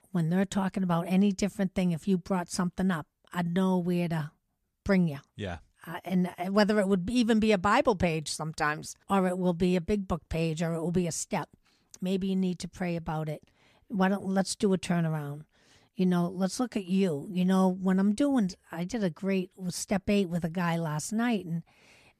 when they're talking about any different thing if you brought something up i would know where to bring you yeah uh, and whether it would even be a bible page sometimes or it will be a big book page or it will be a step maybe you need to pray about it why don't let's do a turnaround you know, let's look at you. You know, when I'm doing, I did a great step eight with a guy last night, and